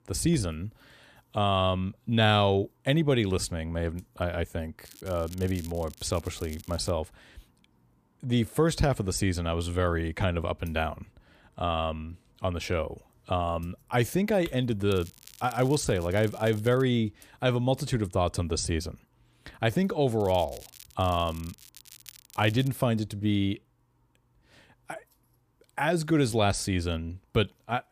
the season um, now anybody listening may have i, I think uh, maybe more selfishly myself the first half of the season, I was very kind of up and down um, on the show. Um, I think I ended the. I, I will say, like I've, I very, I have a multitude of thoughts on this season. I think overall, um, I didn't find it to be as good as last season, but I,